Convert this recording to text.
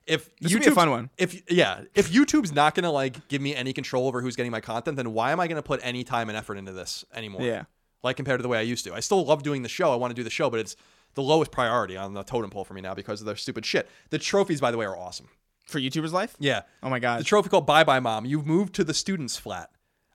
If YouTube fun one, if, yeah, if YouTube's not gonna like give me any control over who's getting my content, then why am I gonna put any time and effort into this anymore? Yeah, like compared to the way I used to. I still love doing the show. I want to do the show, but it's the lowest priority on the totem pole for me now because of their stupid shit. The trophies, by the way, are awesome for YouTubers' life. Yeah. Oh my god. The trophy called "Bye Bye Mom." You've moved to the students' flat.